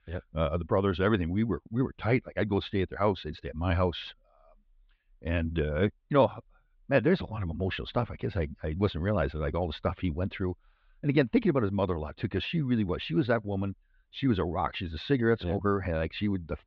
yeah, uh, the brothers, everything. We were we were tight. Like I'd go stay at their house. they would stay at my house. Um, and uh, you know, man, there's a lot of emotional stuff. I guess I, I wasn't realizing like all the stuff he went through. And again, thinking about his mother a lot too, because she really was. She was that woman. She was a rock. She's a cigarette smoker, yeah. like she would the